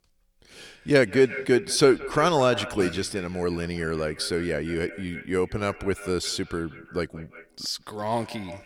yeah, good, good. So chronologically, just in a more linear, like, so yeah, you you you open up with the super like skronky